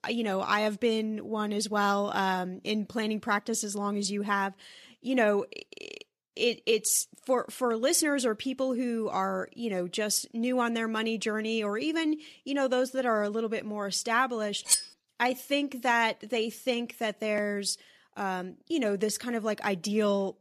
you know, I have been one as well, um, in planning practice as long as you have, you know, it, it's for, for listeners or people who are, you know, just new on their money journey or even, you know, those that are a little bit more established. I think that they think that there's, um, you know, this kind of like ideal